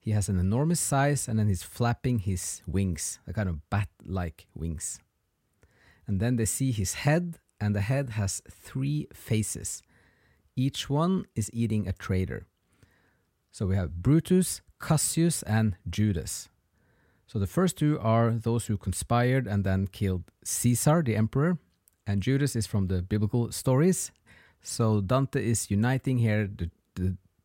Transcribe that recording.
He has an enormous size, and then he's flapping his wings, a kind of bat-like wings. And then they see his head, and the head has three faces. Each one is eating a traitor. So we have Brutus, Cassius and Judas. So the first two are those who conspired and then killed Caesar, the emperor. And Judas is from the biblical stories. So Dante is uniting here the, the